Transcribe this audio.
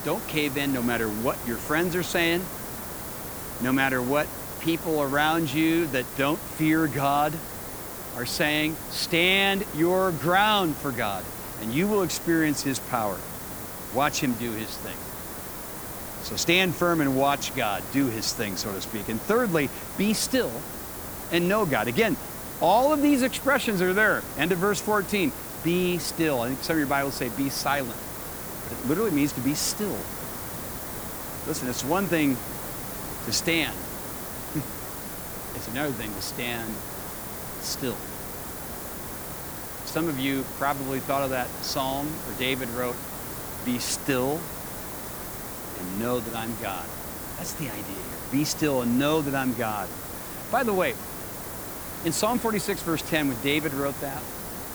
Don't cave in no matter what your friends are saying, no matter what people around you that don't fear God are saying. Stand your ground for God and you will experience His power. Watch Him do His thing. So stand firm and watch God do His thing, so to speak. And thirdly, be still and know God. Again, all of these expressions are there. End of verse 14. Be still. I think some of your Bibles say be silent. But it literally means to be still. Listen, it's one thing to stand, it's another thing to stand still. Some of you probably thought of that psalm where David wrote, Be still and know that I'm God. That's the idea here. Be still and know that I'm God. By the way, in Psalm 46, verse 10, when David wrote that,